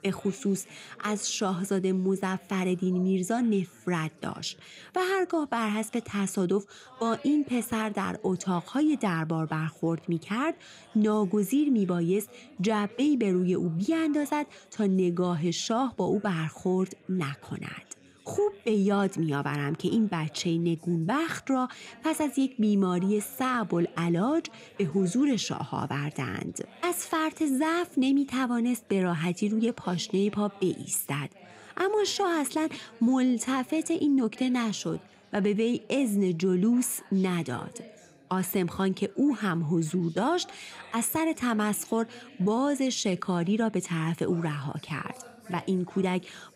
به خصوص از شاهزاده مزفر میرزا نفرت داشت و هرگاه بر حسب تصادف با این پسر در اتاقهای دربار برخورد می کرد ناگذیر می بایست به روی او بیاندازد تا نگاه شاه با او برخورد نکند. خوب به یاد می آورم که این بچه نگونبخت را پس از یک بیماری سعب به حضور شاه آوردند. از فرط ضعف نمی توانست راحتی روی پاشنه پا بیستد. اما شاه اصلا ملتفت این نکته نشد و به وی ازن جلوس نداد. آسم خان که او هم حضور داشت از سر تمسخر باز شکاری را به طرف او رها کرد. و این کودک